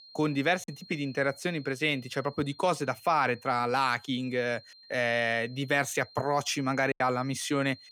con diversi tipi di interazioni presenti, cioè proprio di cose da fare tra hacking, eh, diversi approcci magari alla missione